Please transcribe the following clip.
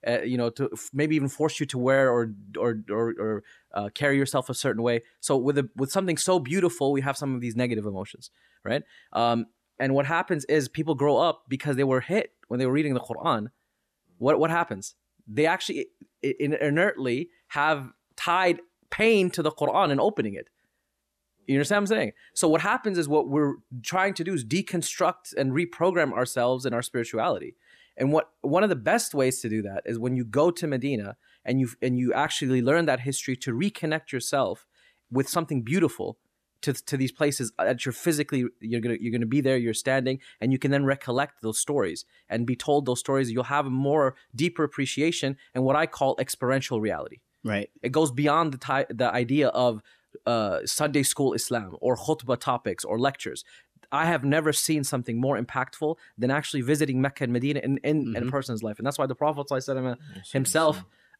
Uh, you know, to maybe even force you to wear or or, or, or uh, carry yourself a certain way. So with a, with something so beautiful, we have some of these negative emotions, right? Um, and what happens is people grow up because they were hit when they were reading the Quran. What what happens? They actually, inertly, have tied pain to the Quran and opening it. You understand what I'm saying? So what happens is what we're trying to do is deconstruct and reprogram ourselves and our spirituality. And what one of the best ways to do that is when you go to Medina and you and you actually learn that history to reconnect yourself with something beautiful to, to these places that you're physically you're gonna you're gonna be there you're standing and you can then recollect those stories and be told those stories you'll have a more deeper appreciation and what I call experiential reality. Right. It goes beyond the type, the idea of uh, Sunday school Islam or khutbah topics or lectures. I have never seen something more impactful than actually visiting Mecca and Medina in in, mm-hmm. in a person's life, and that's why the Prophet Sallallahu Alaihi Wasallam himself